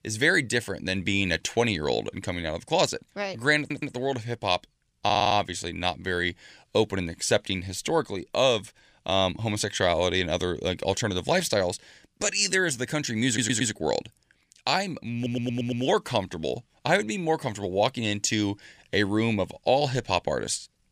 is very different than being a 20-year-old and coming out of the closet. Right. Granted, the world of hip-hop, obviously not very open and accepting historically of um, homosexuality and other like alternative lifestyles, but either is the country music world. I'm more comfortable, I would be more comfortable walking into a room of all hip-hop artists